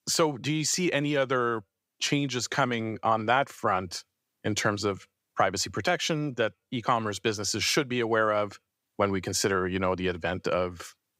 so do you see any other changes coming on that front in terms of privacy protection that e-commerce businesses should be aware of when we consider you know the advent of